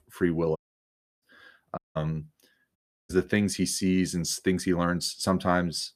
free will of Um, Because the things he sees and things he learns, sometimes